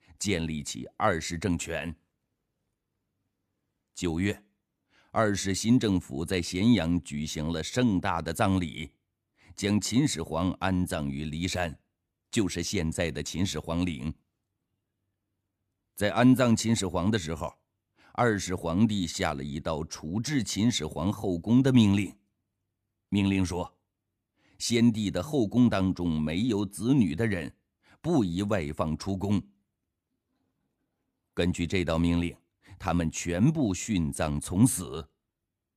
建立起二世政权。九月，二世新政府在咸阳举行了盛大的葬礼，将秦始皇安葬于骊山，就是现在的秦始皇陵。在安葬秦始皇的时候，二世皇帝下了一道处置秦始皇后宫的命令，命令说：“先帝的后宫当中没有子女的人。”不宜外放出宫。根据这道命令，他们全部殉葬从死